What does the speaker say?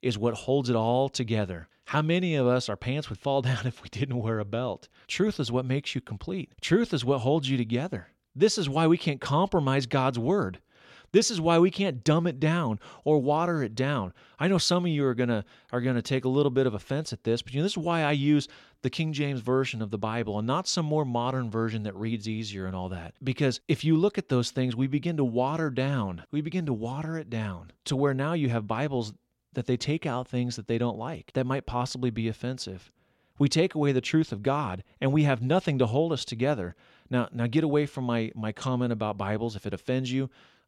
is what holds it all together. How many of us, our pants would fall down if we didn't wear a belt? Truth is what makes you complete, truth is what holds you together. This is why we can't compromise God's word. This is why we can't dumb it down or water it down. I know some of you are gonna are gonna take a little bit of offense at this, but you. Know, this is why I use the King James version of the Bible and not some more modern version that reads easier and all that. Because if you look at those things, we begin to water down. We begin to water it down to where now you have Bibles that they take out things that they don't like that might possibly be offensive. We take away the truth of God and we have nothing to hold us together. Now, now get away from my, my comment about Bibles if it offends you.